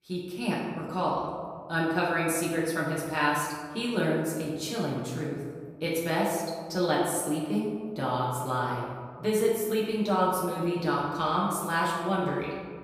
he can't recall. Uncovering secrets from his past, he learns a chilling truth. It's best to let sleeping dogs lie. Visit sleepingdogsmovie.com slash wondery